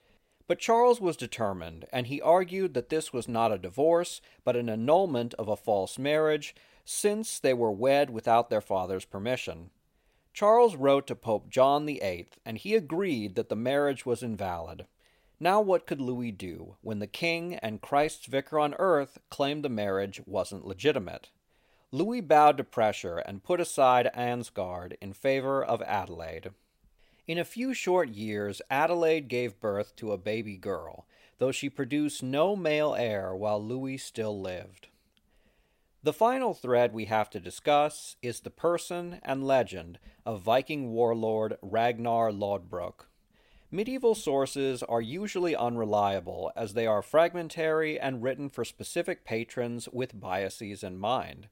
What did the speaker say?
But Charles was determined, and he argued that this was not a divorce, but an annulment of a false marriage. Since they were wed without their father's permission, Charles wrote to Pope John VIII and he agreed that the marriage was invalid. Now, what could Louis do when the king and Christ's vicar on earth claimed the marriage wasn't legitimate? Louis bowed to pressure and put aside Anne's guard in favor of Adelaide. In a few short years, Adelaide gave birth to a baby girl, though she produced no male heir while Louis still lived. The final thread we have to discuss is the person and legend of Viking warlord Ragnar Lodbrok. Medieval sources are usually unreliable as they are fragmentary and written for specific patrons with biases in mind.